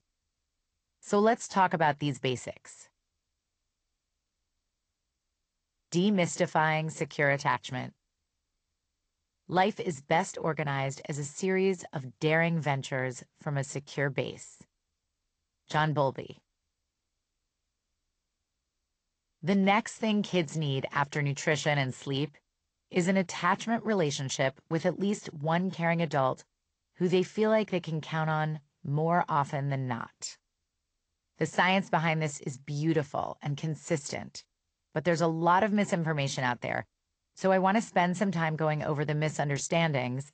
So let's talk about these basics. Demystifying secure attachment. Life is best organized as a series of daring ventures from a secure base. John Bowlby. The next thing kids need after nutrition and sleep is an attachment relationship with at least one caring adult who they feel like they can count on more often than not. The science behind this is beautiful and consistent, but there's a lot of misinformation out there. So I want to spend some time going over the misunderstandings